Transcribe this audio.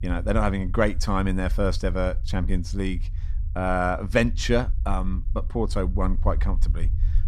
you know they're not having a great time in their first ever Champions League uh, venture. Um, but Porto won quite comfortably.